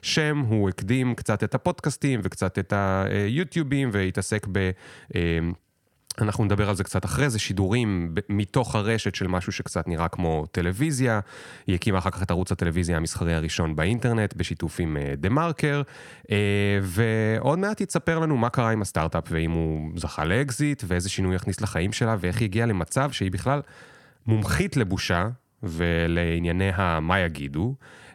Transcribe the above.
הוא הקדים קצת את הפוד. וקצת את היוטיובים, והתעסק ב... אנחנו נדבר על זה קצת אחרי זה, שידורים ב... מתוך הרשת של משהו שקצת נראה כמו טלוויזיה. היא הקימה אחר כך את ערוץ הטלוויזיה המסחרי הראשון באינטרנט, בשיתוף עם דה TheMarker, ועוד מעט היא תספר לנו מה קרה עם הסטארט-אפ, ואם הוא זכה לאקזיט, ואיזה שינוי יכניס לחיים שלה, ואיך היא הגיעה למצב שהיא בכלל מומחית לבושה, ולענייניה מה יגידו.